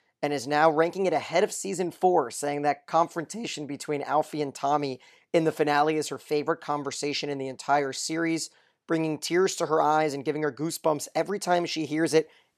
and is now ranking it ahead of season four, saying that confrontation between Alfie and Tommy in the finale is her favorite conversation in the entire series, bringing tears to her eyes and giving her goosebumps every time she hears it,